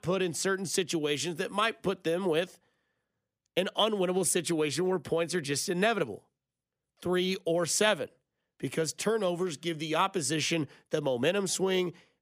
put in certain situations that might put them with. An unwinnable situation where points are just inevitable, three or seven, because turnovers give the opposition the momentum swing